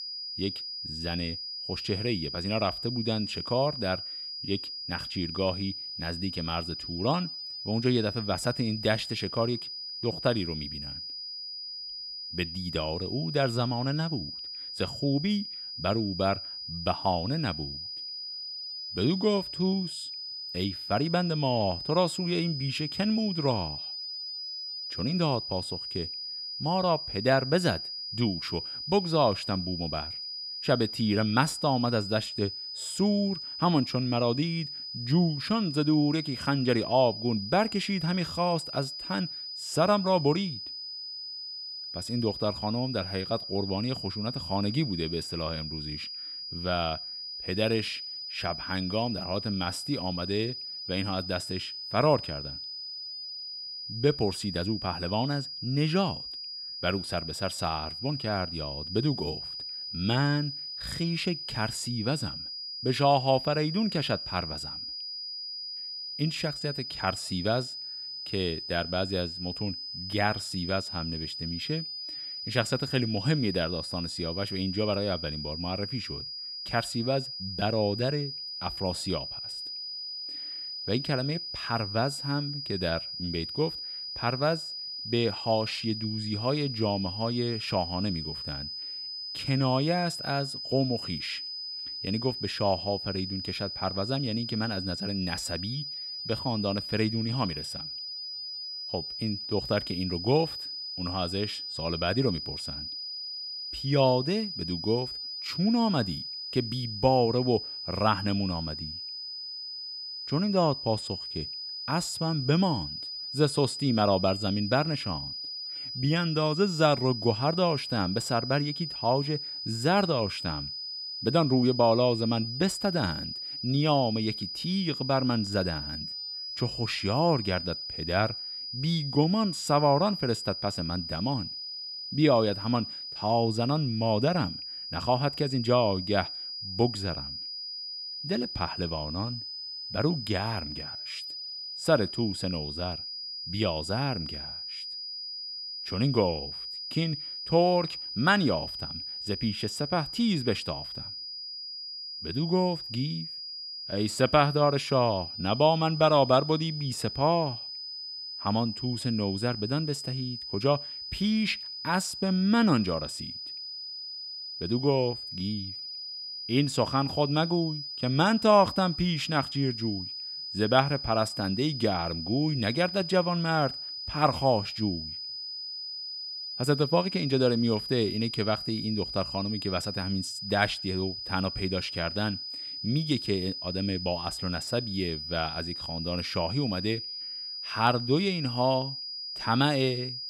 یک زن خوش چهره ایه. پس اینا رفته بودند شکار در یک نخچیرگاهی نزدیک مرز توران و اونجا یه دفعه وسط این دشت شکار یک دختری رو میبینند به دیدار او در زمانه نبود ز خوبی بر او بر بهانه نبود او گفت توس ای فریبند ماه تو را سوی این بیشه مود راه چون این داد پاسخ که ما را پدر بزد دوشو بگذاشتم بوم بر شب تیره مست آمد از دشت سور همان چون مرادید جوشان ز دور یکی خنجری آبگون برکشید همی خواست از تن سرم را برید پس این دختر خانم در حقیقت قربانی خشونت خانگی بوده به اصطلاح امروزیش و پدرش شب هنگام در حالت مستی آمده و اینها از دستش فرار کردند بپرسید از او پهلوان از نژات. و سر به سر سرفون کرد یاد بدو گفت من خیش کرسیوزم به شاه فریدون کشد پروزم این شخصیت کرسیوز که در بعضی از متون گرسیوز هم نوشته میشه این شخصیت خیلی مهمیه در داستان سیابش و اینجا برای اولین بار معرفی شد کرسیوز برادر افراسیاب هست و این کلمه پروز هم که در این بیت گفت پروز به هاشی دوزی های جامعه های شاهانه می گفتند کنایه است از قوم و خیش یعنی گفت به شاه ها فریدون کشد پروزم یعنی اینکه من از نظر نسبی به خاندان فریدونی ها میرسم خب این دختر که این رو گفت اونها ازش سال بعدی رو میپرسن پیاده به دو گفت چون آمدی که بی باره و رهنمون آمدی چون این داد پاسخ که اسمم بماند ز سستی مرا بر زمین برنشاند بیاندازه زر و گوهر داشتم به سربر یکی تاج زر داشتم بدان روی بالاز من بستدند نیام یکی تیغ بر من زدند چو خوشیار گردد پدر بی گمان سواران فرستد پس من دمان بیاید همان تازنان مادرم نخواهد که از این جاگه بگذرم دل پهلوانان برو گرم گشت سر توس نوزر بیازرم گشت چون این گفت که ترک من یافتم ز پیش سپه تیز بشتافتم بدو گفت گیف ای سپهدار دار شاه نبا من برابر بودی بی سپاه همان توس نوزر بدن بستهید کجا پیش اسب من آنجا رسید بدو گفت گیف این سخن خود مگوی که من تاختم پیش نخجیر جوی زبهر بحر پرستنده گوی نگردد جوان مرد پرخاش جوی پس اتفاقی که اینجا داره میفته اینه که وقتی این دختر خانمی که وسط همین دشتی رو تنها پیداش کردن میگه که آدم با اصل و نسبیه و از یک خاندان شاهی اومده هر دوی اینها طمع